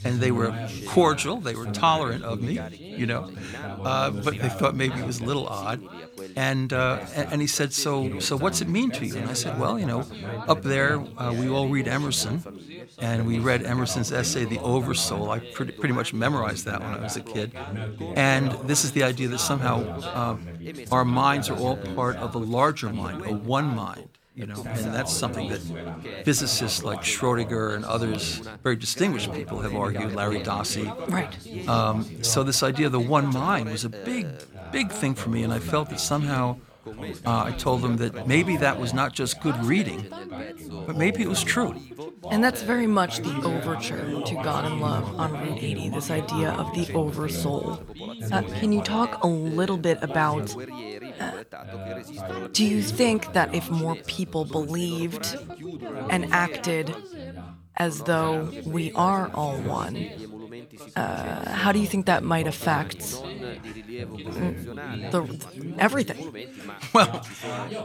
and they were cordial, they were tolerant of me, you know, uh, but they thought maybe it was a little odd, and, uh, and and he said so so what's it mean to you? And I said well you know up there uh, we all read Emerson, and we read Emerson's essay The Oversoul. I pretty, pretty much memorized that when I was a kid, and this is the idea that somehow uh, our minds are all part of a larger mind, a one mind, you know, and that's something that physicists like Schrodinger and others, very distinguished people, have argued. Larry Dossey. right. Um, so this idea of the one mind was a big, big thing for me, and I felt that somehow, uh, I told them that maybe that was not just good reading, but maybe it was true. And that's very much the overture to God and Love on Route eighty. This idea of the Oversoul. Uh, can you talk a little bit about uh, do you think that if more people believed and acted as though we are all one, uh, how do you think that might affect the, the everything? Well,